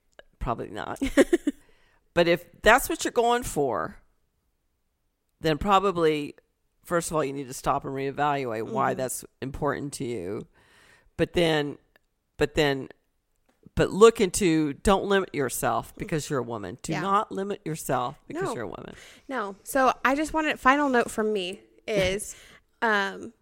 probably not but if that's what you're going for then probably First of all, you need to stop and reevaluate why mm-hmm. that's important to you. But then, but then, but look into. Don't limit yourself because you're a woman. Do yeah. not limit yourself because no. you're a woman. No. So I just wanted final note from me is um,